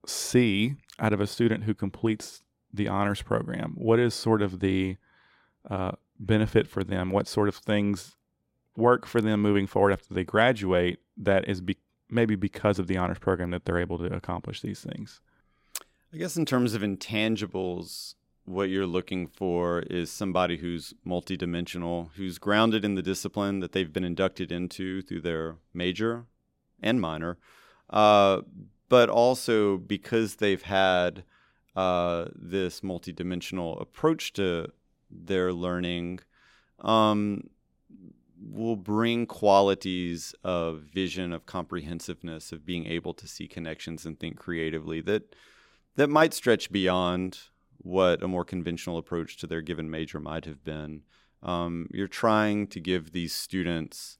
see out of a student who completes the Honors program? What is sort of the uh, benefit for them? What sort of things? Work for them moving forward after they graduate that is be- maybe because of the honors program that they're able to accomplish these things. I guess, in terms of intangibles, what you're looking for is somebody who's multidimensional, who's grounded in the discipline that they've been inducted into through their major and minor, uh, but also because they've had uh, this multidimensional approach to their learning. Um, will bring qualities of vision, of comprehensiveness, of being able to see connections and think creatively that that might stretch beyond what a more conventional approach to their given major might have been. Um, you're trying to give these students